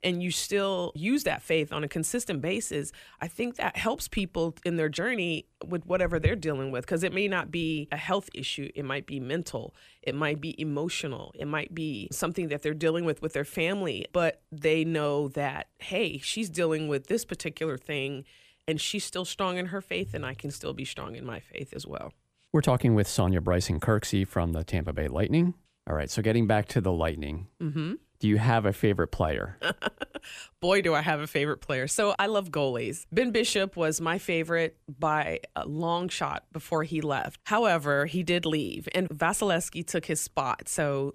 and you still use that faith on a consistent basis, I think that helps people in their journey. With whatever they're dealing with, because it may not be a health issue. It might be mental. It might be emotional. It might be something that they're dealing with with their family, but they know that, hey, she's dealing with this particular thing and she's still strong in her faith, and I can still be strong in my faith as well. We're talking with Sonia Bryson Kirksey from the Tampa Bay Lightning. All right, so getting back to the Lightning. Mm hmm. Do you have a favorite player? Boy, do I have a favorite player. So I love goalies. Ben Bishop was my favorite by a long shot before he left. However, he did leave and Vasilevsky took his spot. So